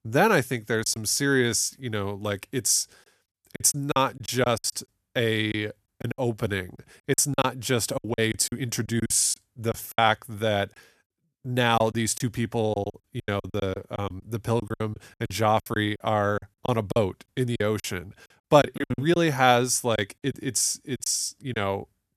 then i think there's some serious you know like it's it's not just a an opening it's not just a way to introduce the fact that now these two people you know the um the pilgrim and joffrey are on a boat in the ocean but mm-hmm. it really has like it, it's it's you know